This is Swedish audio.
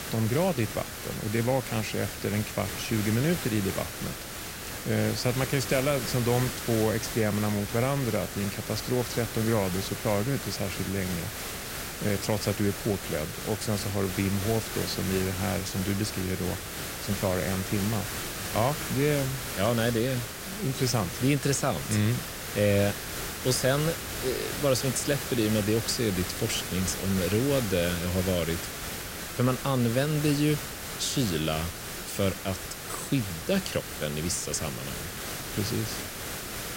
grader i vatten och det var kanske efter en kvart, 20 minuter i det vattnet. Så att man kan ställa liksom de två extremerna mot varandra, att i en katastrof 13 grader så klarar du inte särskilt länge trots att du är påklädd. Och sen så har du Wim Hof då, som i det här som du beskriver då som klarar en timma. Ja, det är, ja, nej, det är... intressant. Det är, det är intressant. Mm. Eh, och sen, eh, bara så vi inte släpper dig men det är också är ditt forskningsområde och har varit. För man använder ju kyla för att skydda kroppen i vissa sammanhang. Precis.